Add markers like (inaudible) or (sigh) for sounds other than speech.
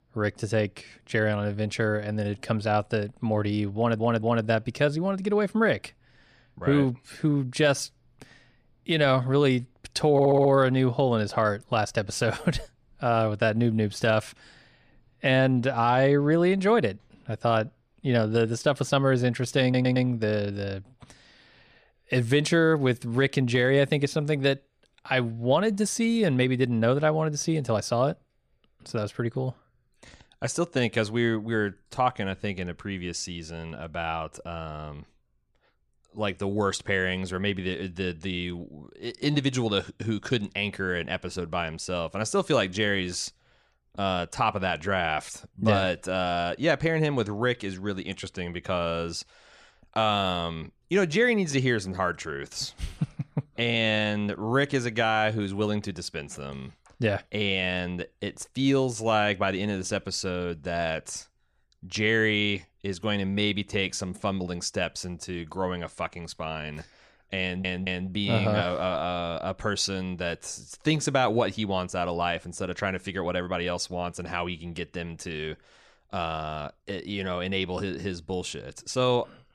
Rick to take Jerry on an adventure, and then it comes out that Morty wanted that because he wanted to get away from Rick. Right. Who who just you know really tore a new hole in his heart last episode uh with that noob noob stuff and i really enjoyed it i thought you know the the stuff with summer is interesting the the adventure with rick and jerry i think is something that i wanted to see and maybe didn't know that i wanted to see until i saw it so that was pretty cool i still think as we were we were talking i think in a previous season about um like the worst pairings, or maybe the the, the individual to, who couldn't anchor an episode by himself, and I still feel like Jerry's uh, top of that draft. But yeah. Uh, yeah, pairing him with Rick is really interesting because, um, you know Jerry needs to hear some hard truths, (laughs) and Rick is a guy who's willing to dispense them. Yeah, and it feels like by the end of this episode that jerry is going to maybe take some fumbling steps into growing a fucking spine and being uh-huh. a, a a person that thinks about what he wants out of life instead of trying to figure out what everybody else wants and how he can get them to uh you know enable his, his bullshit so